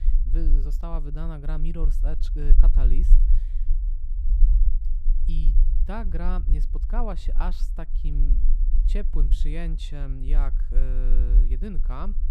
wy, została wydana gra Mirror's Edge Catalyst, i ta gra nie spotkała się aż z takim ciepłym przyjęciem jak yy, jedynka.